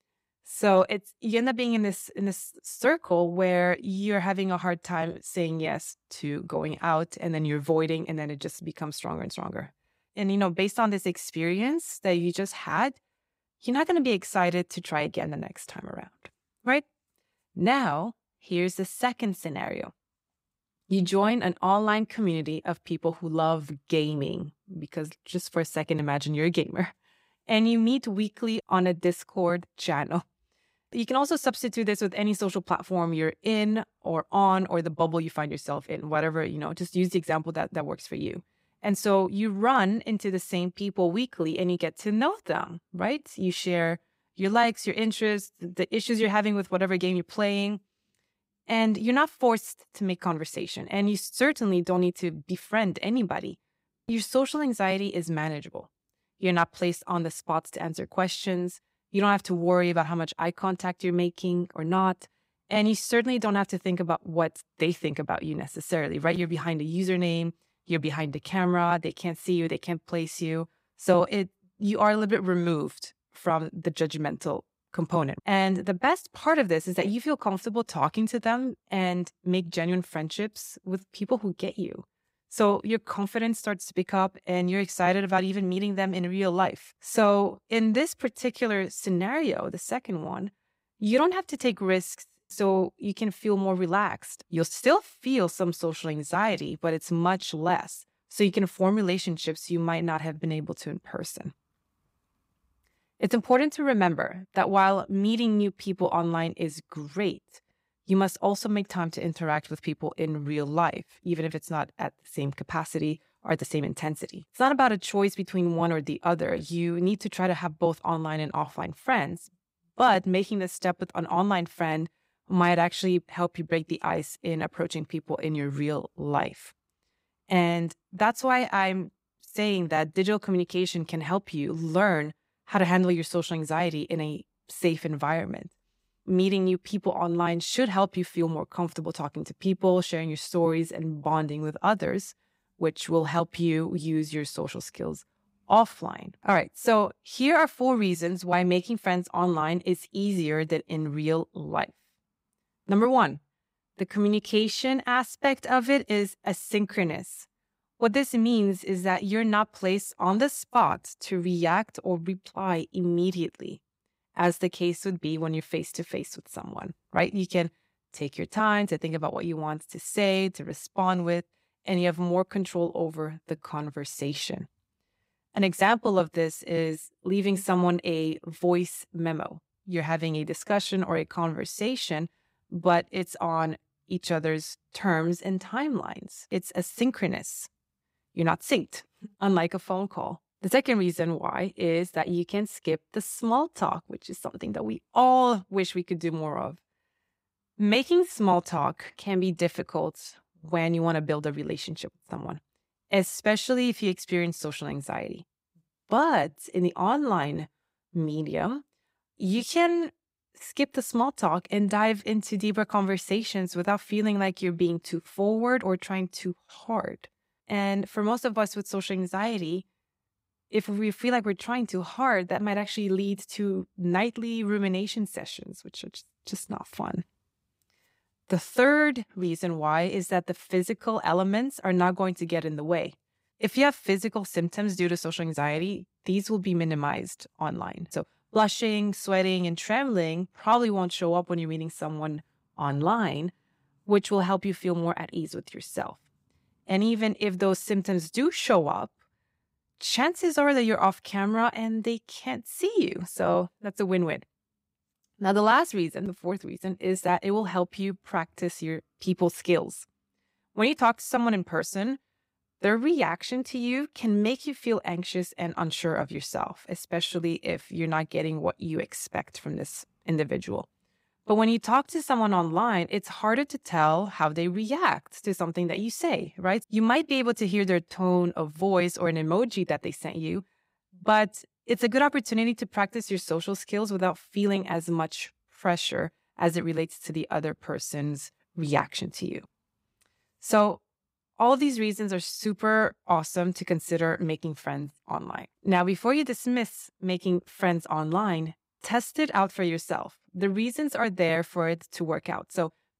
So it's you end up being in this, in this circle where you're having a hard time saying yes to going out and then you're avoiding, and then it just becomes stronger and stronger. And you know, based on this experience that you just had, you're not gonna be excited to try again the next time around. Right? Now, here's the second scenario. You join an online community of people who love gaming because just for a second, imagine you're a gamer and you meet weekly on a Discord channel. But you can also substitute this with any social platform you're in or on or the bubble you find yourself in, whatever, you know, just use the example that, that works for you. And so you run into the same people weekly and you get to know them, right? You share your likes, your interests, the issues you're having with whatever game you're playing and you're not forced to make conversation and you certainly don't need to befriend anybody your social anxiety is manageable you're not placed on the spots to answer questions you don't have to worry about how much eye contact you're making or not and you certainly don't have to think about what they think about you necessarily right you're behind a username you're behind the camera they can't see you they can't place you so it you are a little bit removed from the judgmental Component. And the best part of this is that you feel comfortable talking to them and make genuine friendships with people who get you. So your confidence starts to pick up and you're excited about even meeting them in real life. So, in this particular scenario, the second one, you don't have to take risks so you can feel more relaxed. You'll still feel some social anxiety, but it's much less so you can form relationships you might not have been able to in person it's important to remember that while meeting new people online is great you must also make time to interact with people in real life even if it's not at the same capacity or at the same intensity it's not about a choice between one or the other you need to try to have both online and offline friends but making this step with an online friend might actually help you break the ice in approaching people in your real life and that's why i'm saying that digital communication can help you learn how to handle your social anxiety in a safe environment. Meeting new people online should help you feel more comfortable talking to people, sharing your stories, and bonding with others, which will help you use your social skills offline. All right, so here are four reasons why making friends online is easier than in real life. Number one, the communication aspect of it is asynchronous. What this means is that you're not placed on the spot to react or reply immediately, as the case would be when you're face to face with someone, right? You can take your time to think about what you want to say, to respond with, and you have more control over the conversation. An example of this is leaving someone a voice memo. You're having a discussion or a conversation, but it's on each other's terms and timelines, it's asynchronous. You're not synced, unlike a phone call. The second reason why is that you can skip the small talk, which is something that we all wish we could do more of. Making small talk can be difficult when you want to build a relationship with someone, especially if you experience social anxiety. But in the online medium, you can skip the small talk and dive into deeper conversations without feeling like you're being too forward or trying too hard. And for most of us with social anxiety, if we feel like we're trying too hard, that might actually lead to nightly rumination sessions, which are just not fun. The third reason why is that the physical elements are not going to get in the way. If you have physical symptoms due to social anxiety, these will be minimized online. So blushing, sweating, and trembling probably won't show up when you're meeting someone online, which will help you feel more at ease with yourself. And even if those symptoms do show up, chances are that you're off camera and they can't see you. So that's a win win. Now, the last reason, the fourth reason, is that it will help you practice your people skills. When you talk to someone in person, their reaction to you can make you feel anxious and unsure of yourself, especially if you're not getting what you expect from this individual. But when you talk to someone online, it's harder to tell how they react to something that you say, right? You might be able to hear their tone of voice or an emoji that they sent you, but it's a good opportunity to practice your social skills without feeling as much pressure as it relates to the other person's reaction to you. So, all of these reasons are super awesome to consider making friends online. Now, before you dismiss making friends online, test it out for yourself the reasons are there for it to work out so